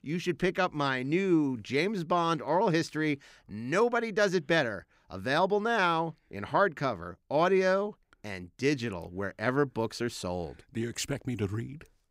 you should pick up my new James Bond Oral History Nobody Does It Better. Available now in hardcover, audio, and digital wherever books are sold. Do you expect me to read?